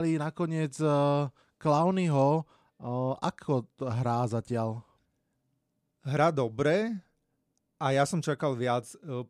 nakoniec klauniho. Ako to hrá zatiaľ? Hrá dobre a ja som čakal viac.